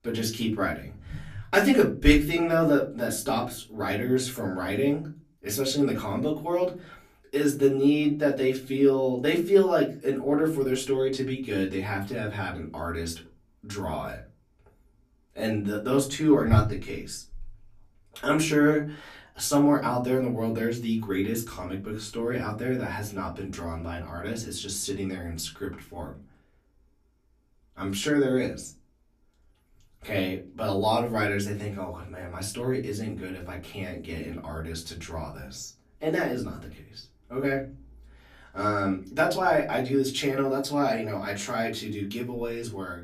but just keep writing i think a big thing though that, that stops writers from writing especially in the comic book world is the need that they feel they feel like in order for their story to be good they have to have had an artist draw it and th- those two are not the case i'm sure somewhere out there in the world there's the greatest comic book story out there that has not been drawn by an artist it's just sitting there in script form i'm sure there is okay but a lot of writers they think oh man my story isn't good if i can't get an artist to draw this and that is not the case okay um that's why i do this channel that's why you know i try to do giveaways where